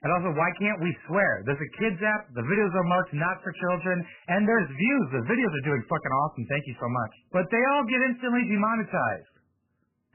And also, why can't we swear? There's a kids app. The videos are marked not for children, and there's views. The videos are doing fucking awesome. Thank you so much. But they all get instantly demonetized.